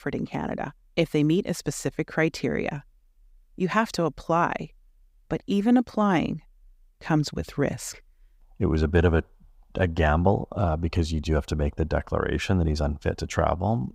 in Canada if they meet a specific criteria. You have to apply, but even applying comes with risk. It was a bit of a, a gamble uh, because you do have to make the declaration that he's unfit to travel